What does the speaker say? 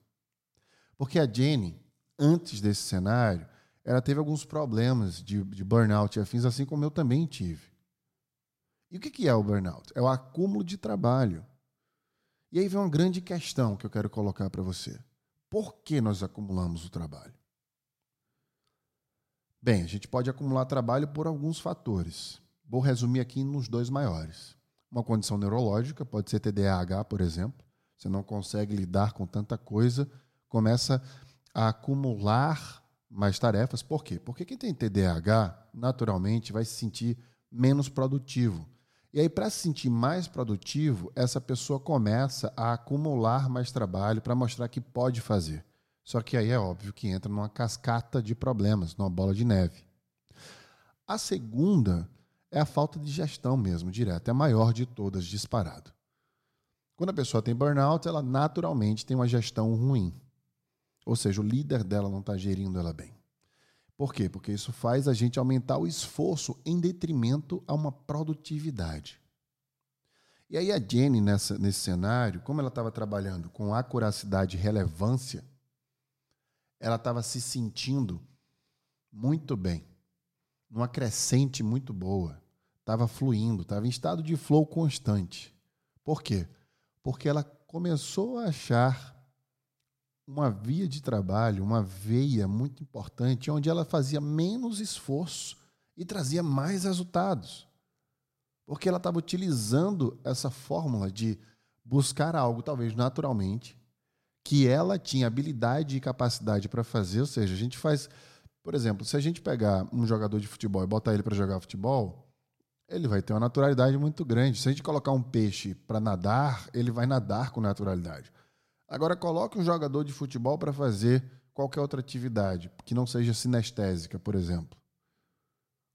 Porque a Jenny, antes desse cenário, ela teve alguns problemas de, de burnout afins, assim como eu também tive. E o que é o burnout? É o acúmulo de trabalho. E aí vem uma grande questão que eu quero colocar para você. Por que nós acumulamos o trabalho? Bem, a gente pode acumular trabalho por alguns fatores. Vou resumir aqui nos dois maiores. Uma condição neurológica, pode ser TDAH, por exemplo, você não consegue lidar com tanta coisa, começa a acumular mais tarefas. Por quê? Porque quem tem TDAH, naturalmente, vai se sentir menos produtivo. E aí, para se sentir mais produtivo, essa pessoa começa a acumular mais trabalho para mostrar que pode fazer. Só que aí é óbvio que entra numa cascata de problemas, numa bola de neve. A segunda é a falta de gestão mesmo, direto, é a maior de todas, disparado. Quando a pessoa tem burnout, ela naturalmente tem uma gestão ruim, ou seja, o líder dela não está gerindo ela bem. Por quê? Porque isso faz a gente aumentar o esforço em detrimento a uma produtividade. E aí a Jenny, nessa, nesse cenário, como ela estava trabalhando com acuracidade e relevância, ela estava se sentindo muito bem, numa crescente muito boa. Estava fluindo, estava em estado de flow constante. Por quê? Porque ela começou a achar uma via de trabalho, uma veia muito importante onde ela fazia menos esforço e trazia mais resultados. Porque ela estava utilizando essa fórmula de buscar algo, talvez naturalmente, que ela tinha habilidade e capacidade para fazer. Ou seja, a gente faz. Por exemplo, se a gente pegar um jogador de futebol e botar ele para jogar futebol. Ele vai ter uma naturalidade muito grande. Se a gente colocar um peixe para nadar, ele vai nadar com naturalidade. Agora, coloque um jogador de futebol para fazer qualquer outra atividade, que não seja sinestésica, por exemplo.